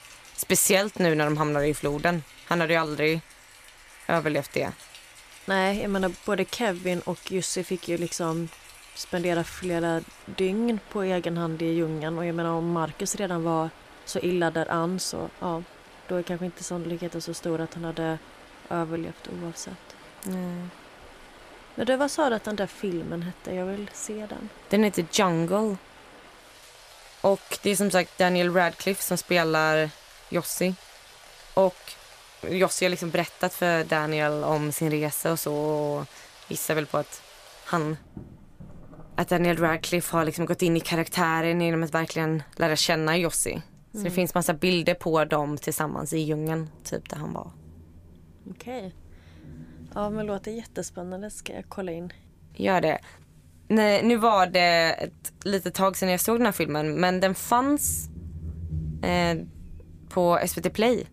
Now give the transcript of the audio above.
Speciellt nu när de hamnade i floden. Han hade ju aldrig överlevt det. Nej, jag menar både Kevin och Jussi fick ju liksom spendera flera dygn på egen hand i djungeln. Och jag menar om Marcus redan var så illa där an, så ja, då är kanske inte sannolikheten så stor att han hade överlevt oavsett. Nej. Men du, var så att den där filmen hette? Jag vill se den. Den heter Jungle. Och det är som sagt Daniel Radcliffe som spelar Jossi. Och Jossi har liksom berättat för Daniel om sin resa och så. Och gissar väl på att han... Att Daniel Radcliffe har liksom gått in i karaktären genom att verkligen lära känna Jossi. Så mm. det finns massa bilder på dem tillsammans i djungeln, typ där han var. Okej. Okay. Ja, men det låter jättespännande. Ska jag kolla in? Gör det. Nu var det ett lite tag sen jag såg den här filmen, men den fanns eh, på SVT Play